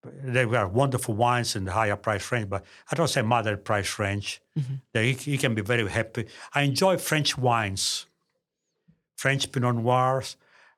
they have wonderful wines in the higher price range, but I don't say moderate price range. Mm-hmm. They, you can be very happy. I enjoy French wines, French Pinot Noirs,